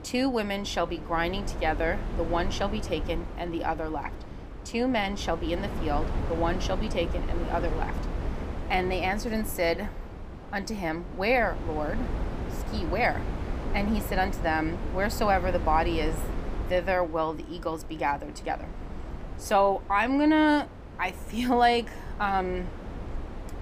Two women shall be grinding together, the one shall be taken and the other left. Two men shall be in the field, the one shall be taken and the other left. And they answered and said unto him, Where, Lord? The ski, where? And he said unto them, Wheresoever the body is, thither will the eagles be gathered together so i'm gonna i feel like um